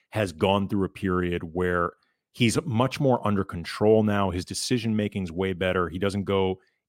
has gone through a period where he's much more under control now his decision making's way better he doesn't go